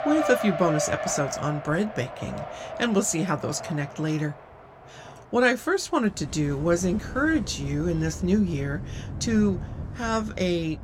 with a few bonus episodes on bread baking, and we'll see how those connect later. What I first wanted to do was encourage you in this new year to have a